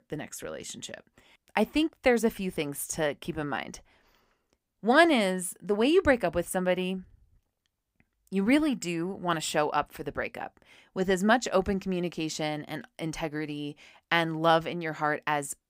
the next relationship. I think there's a few things to keep in mind. One is the way you break up with somebody, you really do want to show up for the breakup with as much open communication and integrity and love in your heart as